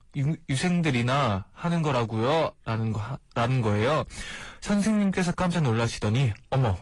유, 유생들이나 하는 거라고요 라는, 라는 거예요. 선생님께서 깜짝 놀라시더니 어머